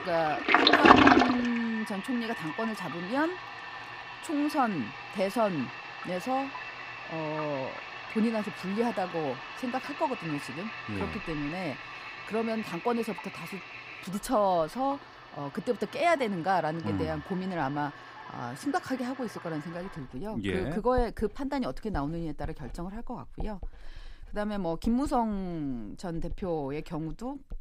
황교안 전 총리가 당권을 잡으면 총선 대선에서 어. 본인한테 불리하다고 생각할 거거든요. 지금 예. 그렇기 때문에 그러면 당권에서부터 다시 부딪혀서 어 그때부터 깨야 되는가라는 게 음. 대한 고민을 아마 아 심각하게 하고 있을 거라는 생각이 들고요. 예. 그 그거에 그 판단이 어떻게 나오느냐에 따라 결정을 할것 같고요. 그다음에 뭐 김무성 전 대표의 경우도